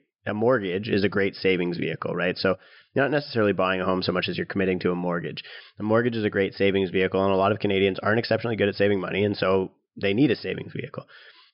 a mortgage is a great savings vehicle, right? So you're not necessarily buying a home so much as you're committing to a mortgage. A mortgage is a great savings vehicle, and a lot of Canadians aren't exceptionally good at saving money and so they need a savings vehicle.